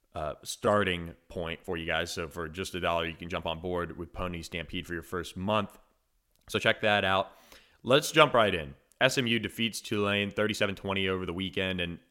Uh, starting point for you guys. So, for just a dollar, you can jump on board with Pony Stampede for your first month. So, check that out. Let's jump right in. SMU defeats Tulane 37 20 over the weekend, and